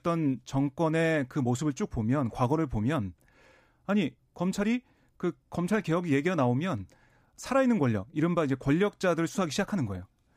정권의 그 모습을 쭉 보면 과거를 보면 아니 검찰이 그 검찰 개혁 이 얘기가 나오면 살아있는 권력, 이른바 이제 권력자들 수사하기 시작하는 거예요.